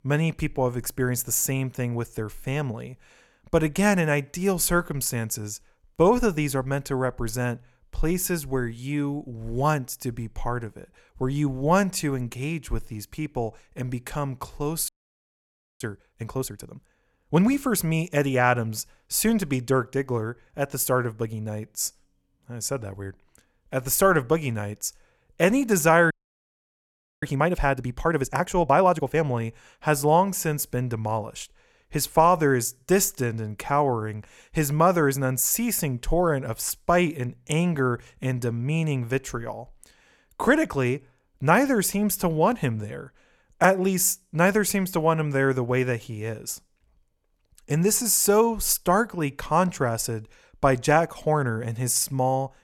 many people have experienced the same thing with their family. But again, in ideal circumstances, both of these are meant to represent places where you want to be part of it, where you want to engage with these people and become closer and closer to them. When we first meet Eddie Adams, soon to be Dirk Diggler, at the start of Boogie Nights, I said that weird, at the start of Boogie Nights, any desire he might have had to be part of his actual biological family has long since been demolished. His father is distant and cowering, his mother is an unceasing torrent of spite and anger and demeaning vitriol. Critically, neither seems to want him there. At least, neither seems to want him there the way that he is. And this is so starkly contrasted by Jack Horner and his small